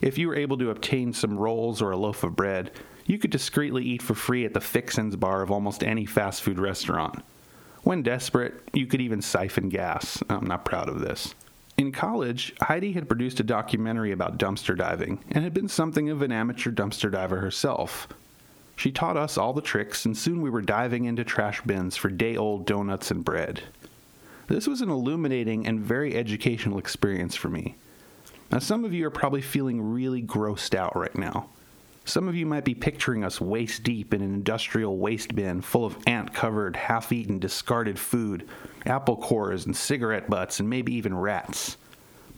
if you were able to obtain some rolls or a loaf of bread, you could discreetly eat for free at the Fixin's Bar of almost any fast food restaurant. When desperate, you could even siphon gas. I'm not proud of this. In college, Heidi had produced a documentary about dumpster diving and had been something of an amateur dumpster diver herself. She taught us all the tricks and soon we were diving into trash bins for day-old donuts and bread. This was an illuminating and very educational experience for me. Now some of you are probably feeling really grossed out right now. Some of you might be picturing us waist deep in an industrial waste bin full of ant covered, half eaten, discarded food apple cores and cigarette butts and maybe even rats.